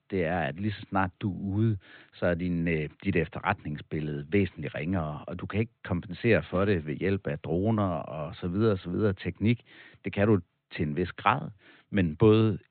det er, at lige så snart du er ude, så er din, øh, dit efterretningsbillede væsentligt ringere, og du kan ikke kompensere for det ved hjælp af droner og så videre så videre teknik, det kan du til en vis grad, men både